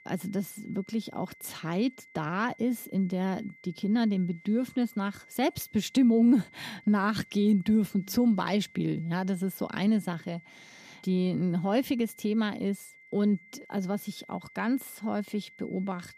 also dass wirklich auch Zeit da ist, in der die Kinder den Bedürfnissen Nach Selbstbestimmung nachgehen dürfen, zum Beispiel. Ja, das ist so eine Sache, die ein häufiges Thema ist. Und also was ich auch ganz häufig